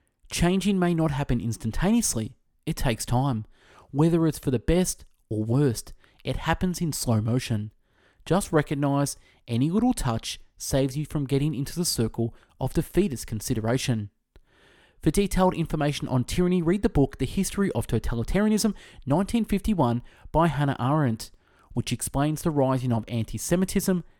Changing may not happen instantaneously, it takes time. Whether it's for the best or worst, it happens in slow motion. Just recognise any little touch saves you from getting into the circle of defeatist consideration. For detailed information on tyranny, read the book The History of Totalitarianism nineteen fifty one by Hannah Arendt, which explains the rising of anti Semitism,